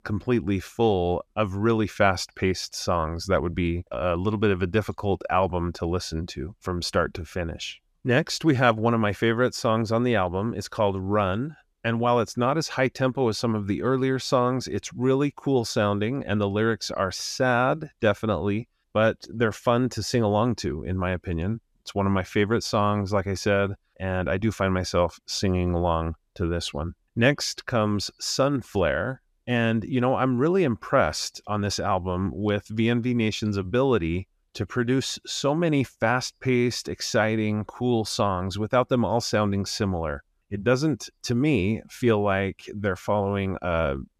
completely full of really fast paced songs. That would be a little bit of a difficult album to listen to from start to finish. Next, we have one of my favorite songs on the album. It's called Run. And while it's not as high tempo as some of the earlier songs, it's really cool sounding. And the lyrics are sad, definitely, but they're fun to sing along to, in my opinion. It's one of my favorite songs, like I said. And I do find myself singing along to this one. Next comes Sunflare. And, you know, I'm really impressed on this album with VNV Nation's ability to produce so many fast paced, exciting, cool songs without them all sounding similar. It doesn't, to me, feel like they're following a,